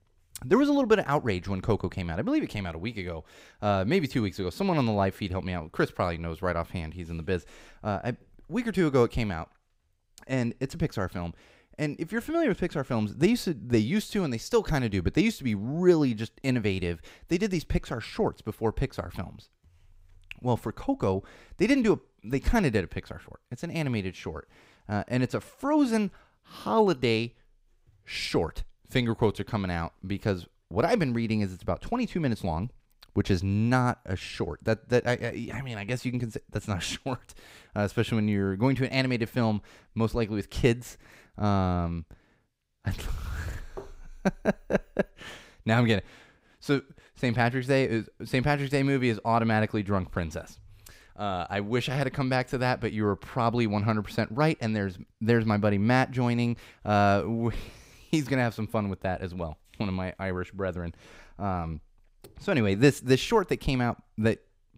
there was a little bit of outrage when Coco came out. I believe it came out a week ago, uh, maybe two weeks ago. Someone on the live feed helped me out. Chris probably knows right offhand. He's in the biz. Uh, I. A week or two ago, it came out, and it's a Pixar film. And if you're familiar with Pixar films, they used to—they used to—and they still kind of do. But they used to be really just innovative. They did these Pixar shorts before Pixar films. Well, for Coco, they didn't do a—they kind of did a Pixar short. It's an animated short, uh, and it's a Frozen holiday short. Finger quotes are coming out because what I've been reading is it's about 22 minutes long which is not a short that, that I, I, I mean, I guess you can consider that's not a short, uh, especially when you're going to an animated film, most likely with kids. Um, now I'm getting, it. so St. Patrick's day is St. Patrick's day movie is automatically drunk princess. Uh, I wish I had to come back to that, but you were probably 100% right. And there's, there's my buddy, Matt joining. Uh, he's going to have some fun with that as well. One of my Irish brethren, um, so anyway this this short that came out that